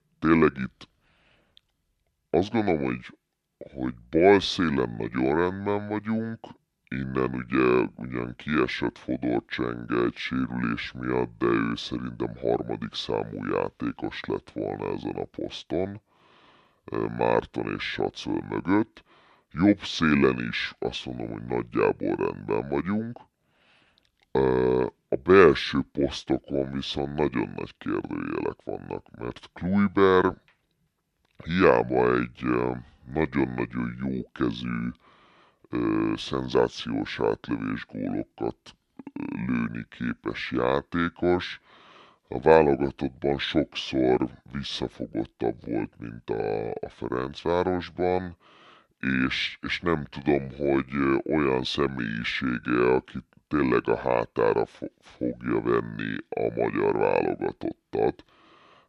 tényleg itt azt gondolom, hogy, hogy bal szélen nagyon rendben vagyunk, innen ugye ugyan kiesett Fodor Csenge egy sérülés miatt, de ő szerintem harmadik számú játékos lett volna ezen a poszton, Márton és Sacöl mögött. Jobb szélen is azt mondom, hogy nagyjából rendben vagyunk. A belső posztokon viszont nagyon nagy kérdőjelek vannak, mert Kluiber hiába egy nagyon-nagyon jó kezű, szenzációs átlevésgólokat gólokat lőni képes játékos, a válogatottban sokszor visszafogottabb volt, mint a Ferencvárosban, és, és nem tudom, hogy olyan személyisége, aki tényleg a hátára fogja venni a magyar válogatottat.